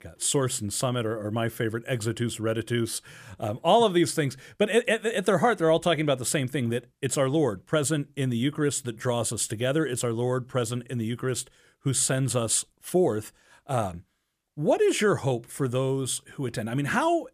uh, source and summit, or, or my favorite, Exodus, Reditus, um, all of these things. But at, at, at their heart, they're all talking about the same thing that it's our Lord present in the Eucharist that draws us together. It's our Lord present in the Eucharist who sends us forth. Um, what is your hope for those who attend? I mean, how,